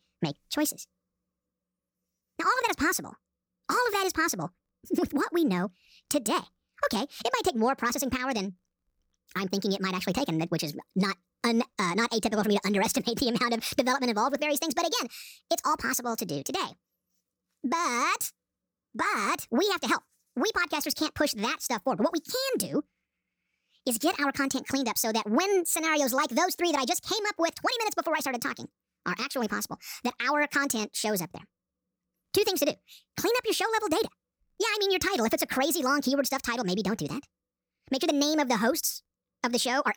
make choices. Now all of that is possible. All of that is possible with what we know today. Okay, it might take more processing power than I'm thinking it might actually take, and that, which is not Un, uh, not atypical for me to underestimate the amount of development involved with various things. But again, it's all possible to do today. But, but we have to help. We podcasters can't push that stuff forward. But what we can do is get our content cleaned up so that when scenarios like those three that I just came up with 20 minutes before I started talking, are actually possible, that our content shows up there. Two things to do: clean up your show level data. Yeah, I mean your title. If it's a crazy long keyword stuff title, maybe don't do that. Make sure the name of the hosts of the show are